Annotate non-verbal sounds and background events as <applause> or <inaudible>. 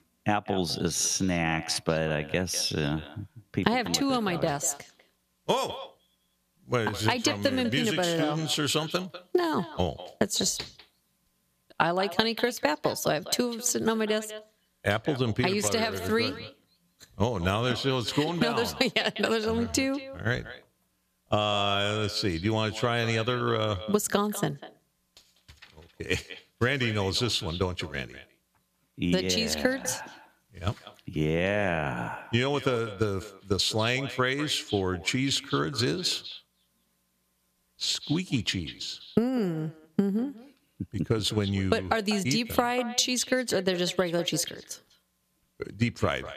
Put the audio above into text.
apples as snacks, but I guess uh people I have two on my colors. desk oh. What, is I dip them in music peanut butter, students or something. No, oh, that's just. I like honey crisp apples, so I have two sitting on my desk. Apples and peanut butter. I used butter to have three. Pressure. Oh, now there's, it's going down. <laughs> no, yeah, now there's only All right. two. All right. Uh right, let's see. Do you want to try any other uh... Wisconsin? Okay, Randy knows this one, don't you, Randy? Yeah. The cheese curds. Yeah. Yeah. You know what the the the slang phrase for cheese curds is? Squeaky cheese. Mm. Hmm. Because when you <laughs> but are these deep them, fried cheese curds or they're just regular cheese curds? Deep fried.